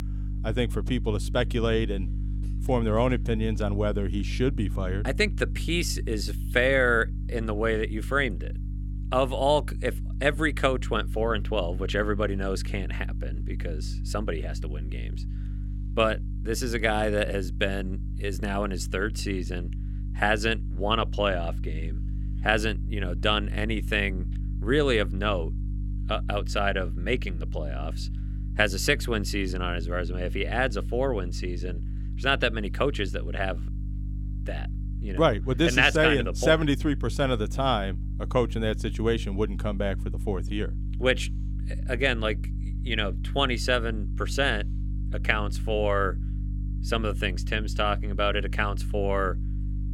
i think for people to speculate and form their own opinions on whether he should be fired. i think the piece is fair in the way that you framed it. Of all, if every coach went 4 and 12, which everybody knows can't happen because somebody has to win games, but this is a guy that has been, is now in his third season, hasn't won a playoff game, hasn't, you know, done anything really of note uh, outside of making the playoffs, has a six win season on his resume. If he adds a four win season, there's not that many coaches that would have that. You know, right, but well, this and is that's saying seventy-three percent of the time, a coach in that situation wouldn't come back for the fourth year. Which, again, like you know, twenty-seven percent accounts for some of the things Tim's talking about. It accounts for